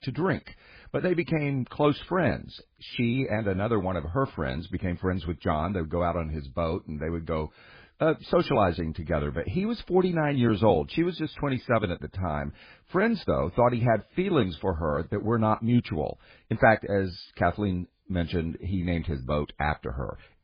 to drink. But they became close friends. She and another one of her friends became friends with John. They would go out on his boat and they would go uh, socializing together. But he was 49 years old. She was just 27 at the time. Friends, though, thought he had feelings for her that were not mutual. In fact, as Kathleen mentioned, he named his boat after her.